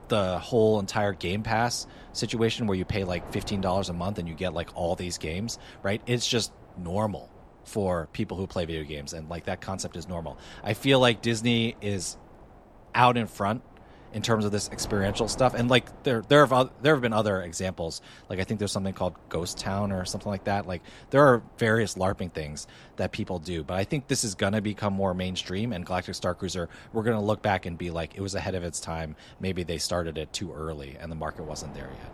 the whole entire game pass situation where you pay like $15 a month and you get like all these games right it's just normal for people who play video games, and like that concept is normal. I feel like Disney is out in front in terms of this experiential stuff, and like there there have other, there have been other examples. Like I think there's something called Ghost Town or something like that. Like there are various LARPing things that people do, but I think this is gonna become more mainstream. And Galactic Star Cruiser, we're gonna look back and be like it was ahead of its time. Maybe they started it too early, and the market wasn't there